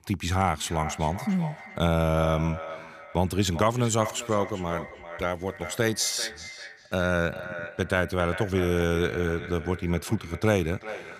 typisch Haags langsmand. Hmm. Um, want er is een governance afgesproken, maar daar wordt nog steeds, bij uh, tijd er toch weer, uh, uh, wordt hij met voeten getreden.